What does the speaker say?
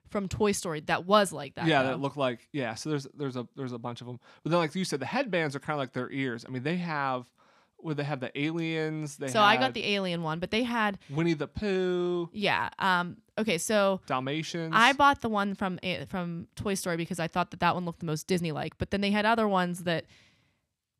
from toy story that was like that yeah though. that looked like yeah so there's there's a there's a bunch of them but then like you said the headbands are kind of like their ears i mean they have where well, they have the aliens they so i got the alien one but they had winnie the pooh yeah um Okay, so Dalmatians. I bought the one from from Toy Story because I thought that that one looked the most Disney-like. But then they had other ones that